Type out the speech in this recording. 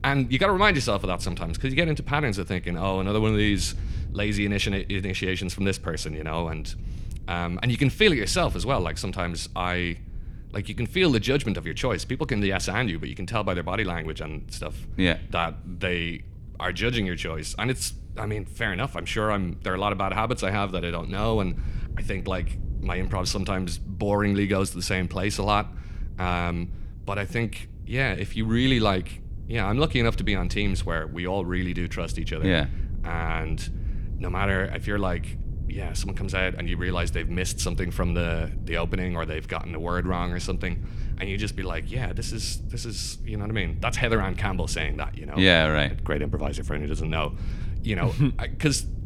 And you got to remind yourself of that sometimes, because you get into patterns of thinking, oh, another one of these lazy initi- initiations from this person, you know? And um, and you can feel it yourself as well. Like sometimes I like you can feel the judgment of your choice. People can yes and you, but you can tell by their body language and stuff yeah. that they are judging your choice. And it's I mean, fair enough. I'm sure I'm there are a lot of bad habits I have that I don't know. And I think like my improv sometimes boringly goes to the same place a lot. Um, but I think, yeah, if you really like yeah, I'm lucky enough to be on teams where we all really do trust each other. Yeah. And no matter if you're like yeah, someone comes out and you realize they've missed something from the the opening, or they've gotten a the word wrong, or something, and you just be like, "Yeah, this is this is you know what I mean." That's Heather Ann Campbell saying that, you know. Yeah, right. A great improviser for anyone who doesn't know, you know.